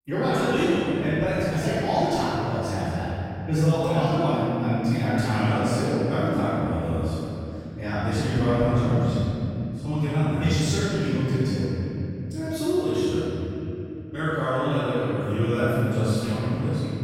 You're right, it's illegal. And but it's, it's like all the Taco Bells have that because the, the yeah. other one in on, in our town does too. Every Taco Bell does. Yeah, they should be brought up on charges. Someone get on that. It should certainly be looked into. It absolutely should. Merrick Garland, I'd like a review of that from the Justice Department, please.